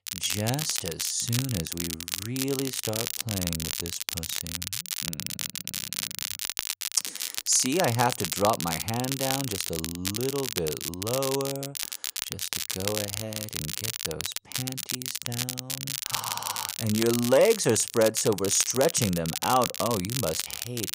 just as soon as we really start playing with this pussy. Mm. See, I have to drop my hand down just a little bit lower just to go ahead and get those panties down. and your legs are spread so we're stretching them out. oh you must